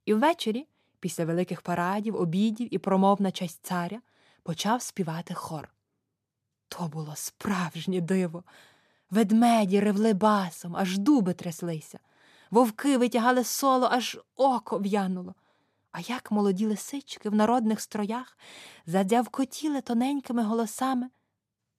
і ввечері, після великих парадів, обідів і промов на честь царя почав співати хор. То було справжнє диво. Ведмеді ревли басом, аж дуби тряслися, вовки витягали соло, аж око в'януло. А як молоді лисички в народних строях задявкотіли тоненькими голосами,